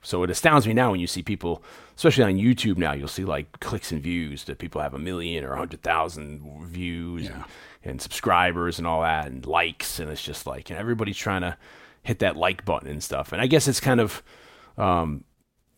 So, it astounds me now when you see people, especially on YouTube now, you'll see like clicks and views that people have a million or a hundred thousand views yeah. and, and subscribers and all that and likes. And it's just like, and you know, everybody's trying to hit that like button and stuff and i guess it's kind of um,